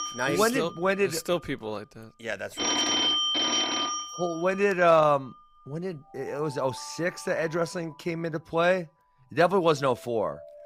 now when still, did, when there's did still people like that? Yeah, that's really stupid well when did, um, when did it was 06 that edge wrestling came into play it definitely wasn't 04